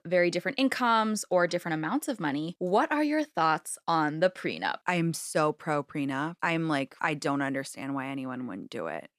very different incomes or different amounts of money what are your thoughts on the prenup i am so pro prenup i'm like i don't understand why anyone wouldn't do it